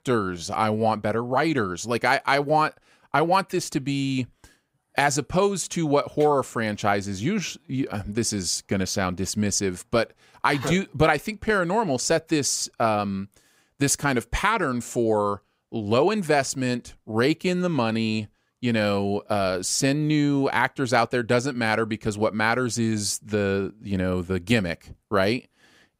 I want better writers. Like I, I want, I want this to be. As opposed to what horror franchises usually, uh, this is going to sound dismissive, but I do. But I think Paranormal set this um, this kind of pattern for low investment, rake in the money, you know, uh, send new actors out there. Doesn't matter because what matters is the you know the gimmick, right?